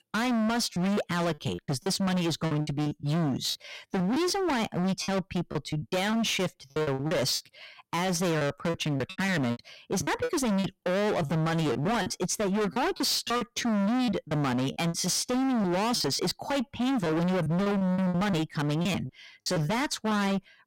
I must reallocate because this money is going to be used. The reason why we tell people to downshift their risk as they are approaching retirement is not because they need all of the money at once it's that you're going to start to need the money and sustaining losses is quite painful when you have no new money coming in so that's why